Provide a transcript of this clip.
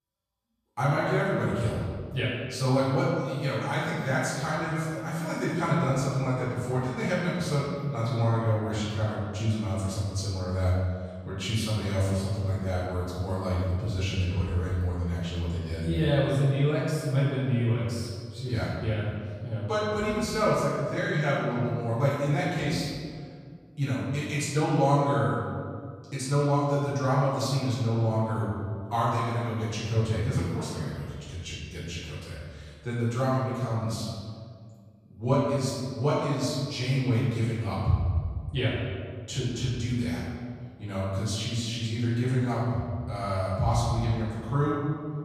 i might get everybody killed yeah. So, like, what you know, I think that's kind of. and I feel like they've kind of done something like that before, didn't they? Have an episode not too long ago where she kind of chews them out for something similar to that, or choose somebody out for something like that, where it's more like the position they put her in more than actually what they did. Yeah. Was it Neelix? It might have been Neelix. She was, yeah. Yeah. Yeah. But but even so, it's like there you have a little bit more. Like in that case, you know, it, it's no longer. It's no long. The, the drama of the scene is no longer are they going to go get chicoté because of course they're going to go get chicoté Ch- Ch- then the drama becomes what is what is Janeway giving up yeah to to do that you know because she's she's either giving up uh possibly giving up the crew